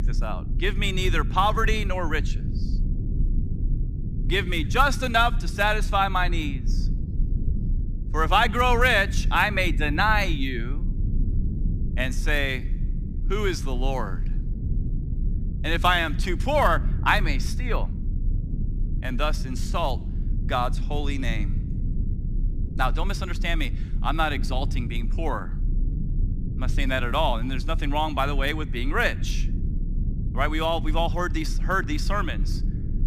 this out Give me neither poverty nor riches, give me just enough to satisfy my needs. For if I grow rich, I may deny you and say, who is the lord and if i am too poor i may steal and thus insult god's holy name now don't misunderstand me i'm not exalting being poor i'm not saying that at all and there's nothing wrong by the way with being rich right we all, we've all heard these, heard these sermons